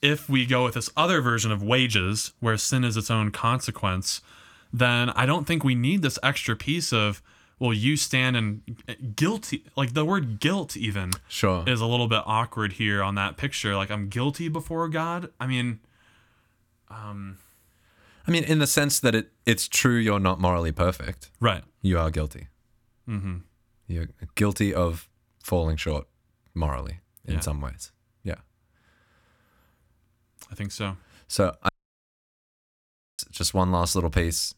if we go with this other version of wages where sin is its own consequence then i don't think we need this extra piece of well you stand and guilty like the word guilt even sure. is a little bit awkward here on that picture like i'm guilty before god i mean um i mean in the sense that it it's true you're not morally perfect right you are guilty mm-hmm you're guilty of falling short morally in yeah. some ways yeah i think so so just one last little piece